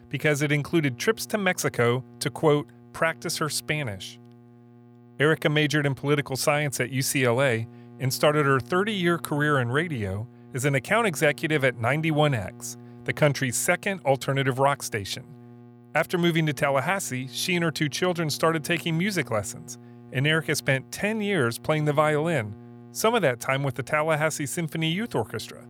because it included trips to Mexico to quote, practice her Spanish. Erica majored in political science at UCLA. And started her 30-year career in radio as an account executive at 91X, the country's second alternative rock station. After moving to Tallahassee, she and her two children started taking music lessons, and Erica spent 10 years playing the violin, some of that time with the Tallahassee Symphony Youth Orchestra,